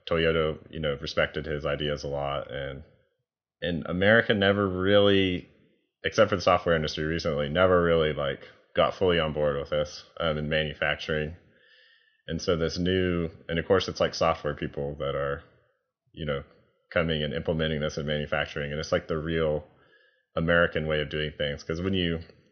Toyota you know respected his ideas a lot. and And America never really, except for the software industry recently, never really like got fully on board with this um, in manufacturing. And so this new, and of course it's like software people that are, you know, coming and implementing this in manufacturing, and it's like the real American way of doing things. Because when you